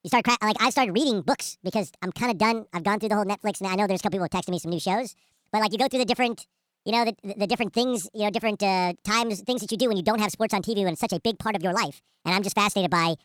you start cra- like I've started reading books because I'm kind of done. I've gone through the whole Netflix and I know there's a couple people have texted me some new shows. But like you go through the different, you know, the the, the different things, you know, different uh, times, things that you do when you don't have sports on TV, when it's such a big part of your life. And I'm just fascinated by